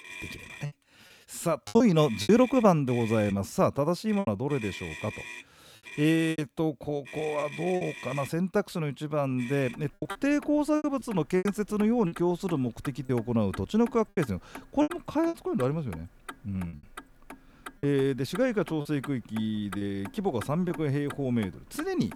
できればね。さあ問いの16番でございます。さあ正しいものはどれでしょうかと。えっ、ー、とここはどうかな選択肢の1番で、ね、特定工作物の建設のように供する目的で行う土地の区画形成これも開発コイントありますよね。うんえー、で市街化調整区域で規模が300平方メートル常に